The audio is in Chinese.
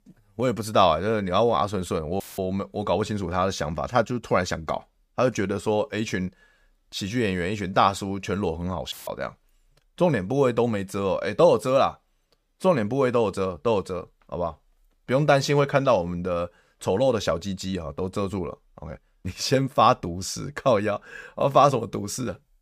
我也不知道啊、欸，就是你要问阿顺顺我我们我搞不清楚他的想法他就突然想搞他就觉得说哎群。喜剧演员一群大叔全裸很好笑，这样重点部位都没遮哦、喔欸，都有遮啦，重点部位都有遮，都有遮，好不好？不用担心会看到我们的丑陋的小鸡鸡啊，都遮住了。OK，你先发毒誓靠腰、啊，要发什么毒誓